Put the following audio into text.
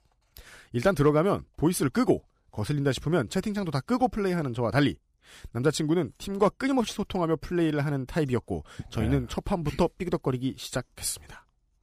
일단 들어가면 보이스를 끄고 거슬린다 싶으면 채팅창도 다 끄고 플레이하는 저와 달리 남자친구는 팀과 끊임없이 소통하며 플레이를 하는 타입이었고 저희는 네. 첫판부터 삐그덕거리기 시작했습니다.